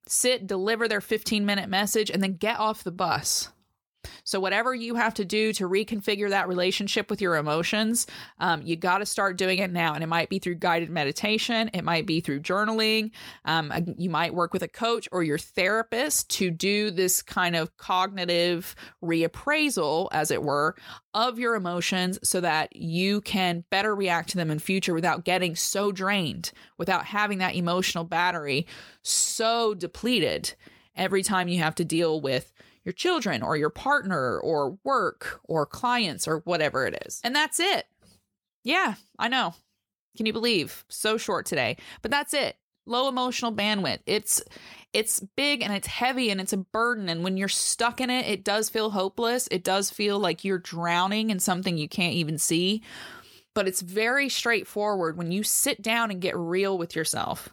Sit, deliver their 15 minute message, and then get off the bus so whatever you have to do to reconfigure that relationship with your emotions um, you got to start doing it now and it might be through guided meditation it might be through journaling um, you might work with a coach or your therapist to do this kind of cognitive reappraisal as it were of your emotions so that you can better react to them in future without getting so drained without having that emotional battery so depleted every time you have to deal with your children or your partner or work or clients or whatever it is. And that's it. Yeah, I know. Can you believe so short today? But that's it. Low emotional bandwidth. It's it's big and it's heavy and it's a burden and when you're stuck in it, it does feel hopeless. It does feel like you're drowning in something you can't even see. But it's very straightforward when you sit down and get real with yourself.